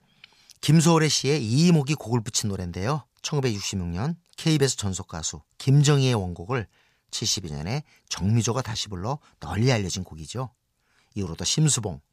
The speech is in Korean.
김소울의 시에 이목이 곡을 붙인 노래인데요. 1966년 KBS 전속 가수 김정희의 원곡을 72년에 정미조가 다시 불러 널리 알려진 곡이죠. 이후로도 심수봉,